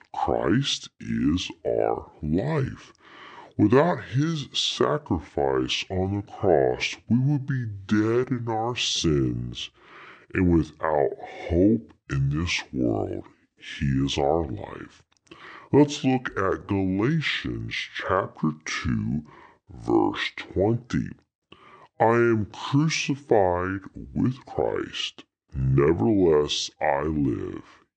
Christ is our life. Without his sacrifice on the cross, we would be dead in our sins and without hope in this world. He is our life. Let's look at Galatians chapter 2 verse 20. I am crucified with Christ. Nevertheless I live,